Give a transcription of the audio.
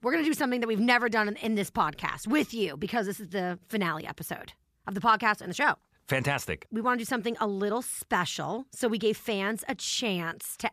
We're gonna do something that we've never done in this podcast with you, because this is the finale episode of the podcast and the show. Fantastic. We wanna do something a little special. So we gave fans a chance to